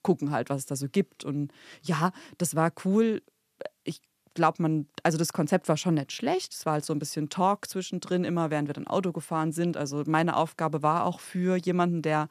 gucken halt, was es da so gibt. Und ja, das war cool. Glaubt man, also das Konzept war schon nicht schlecht. Es war halt so ein bisschen Talk zwischendrin, immer während wir dann Auto gefahren sind. Also meine Aufgabe war auch für jemanden, der